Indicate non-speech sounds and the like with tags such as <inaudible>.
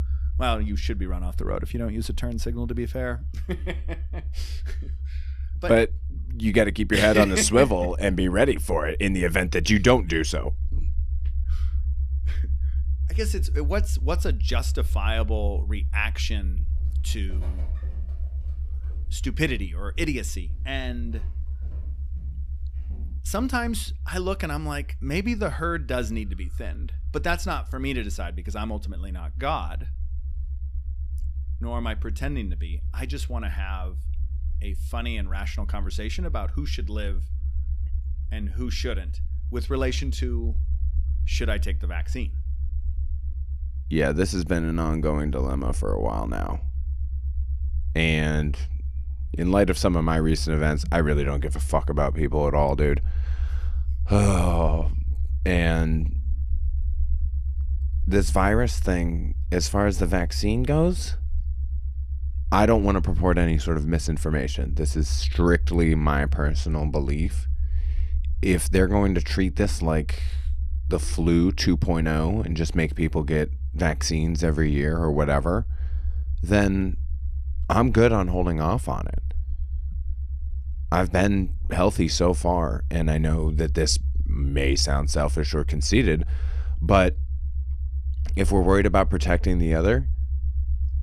well you should be run off the road if you don't use a turn signal to be fair <laughs> but, but you got to keep your head on the <laughs> swivel and be ready for it in the event that you don't do so i guess it's what's what's a justifiable reaction to stupidity or idiocy and Sometimes I look and I'm like, maybe the herd does need to be thinned, but that's not for me to decide because I'm ultimately not God, nor am I pretending to be. I just want to have a funny and rational conversation about who should live and who shouldn't with relation to should I take the vaccine? Yeah, this has been an ongoing dilemma for a while now. And. In light of some of my recent events, I really don't give a fuck about people at all, dude. Oh, and this virus thing, as far as the vaccine goes, I don't want to purport any sort of misinformation. This is strictly my personal belief. If they're going to treat this like the flu 2.0 and just make people get vaccines every year or whatever, then. I'm good on holding off on it. I've been healthy so far, and I know that this may sound selfish or conceited, but if we're worried about protecting the other,